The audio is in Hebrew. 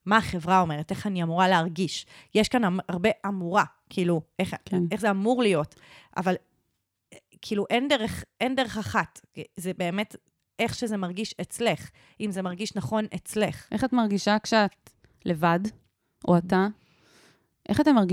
מה החברה אומרת, איך אני אמורה להרגיש. יש כאן המ... הרבה אמורה, כאילו, איך... כן. איך זה אמור להיות, אבל כאילו, אין דרך, אין דרך אחת. זה באמת, איך שזה מרגיש אצלך, אם זה מרגיש נכון אצלך. איך את מרגישה כשאת לבד, או אתה? איך אתם